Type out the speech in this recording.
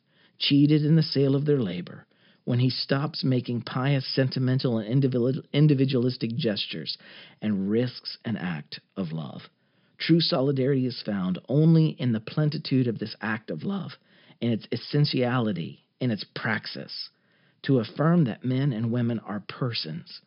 cheated in the sale of their labor, when he stops making pious, sentimental, and individualistic gestures and risks an act of love. True solidarity is found only in the plenitude of this act of love, in its essentiality, in its praxis. To affirm that men and women are persons